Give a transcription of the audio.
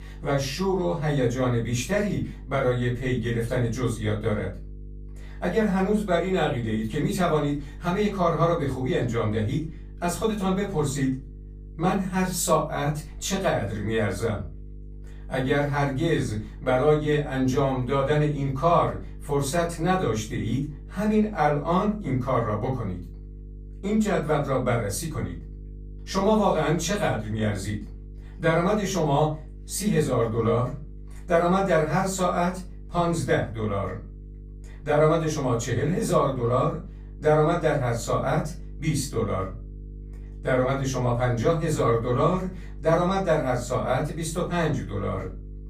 و شور و هیجان بیشتری برای پی گرفتن جزئیات دارد. اگر هنوز بر این عقیده اید که می توانید همه کارها را به خوبی انجام دهید، از خودتان بپرسید من هر ساعت چقدر می ارزم؟ اگر هرگز برای انجام دادن این کار فرصت نداشته اید همین الان این کار را بکنید این جدول را بررسی کنید شما واقعا چقدر میارزید؟ درآمد شما سی هزار دلار درآمد در هر ساعت 15 دلار درآمد شما چهل هزار دلار درآمد در هر ساعت 20 دلار درآمد شما 50 هزار دلار درآمد در هر ساعت 25 دلار